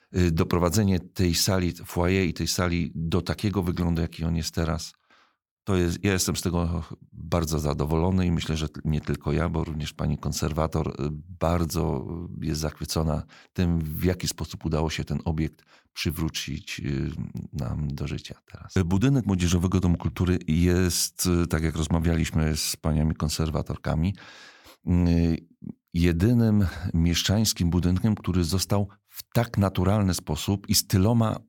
doprowadzenie tej sali, foyer i tej sali do takiego wyglądu, jaki on jest teraz. To jest, ja jestem z tego bardzo zadowolony i myślę, że nie tylko ja, bo również pani konserwator bardzo jest zachwycona tym, w jaki sposób udało się ten obiekt przywrócić nam do życia teraz. Budynek Młodzieżowego Domu Kultury jest, tak jak rozmawialiśmy z paniami konserwatorkami, jedynym mieszczańskim budynkiem, który został w tak naturalny sposób i styloma,